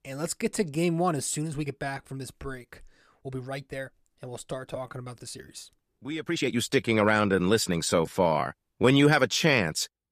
And let's get to game one as soon as we get back from this break. We'll be right there and we'll start talking about this series. We appreciate you sticking around and listening so far. When you have a chance,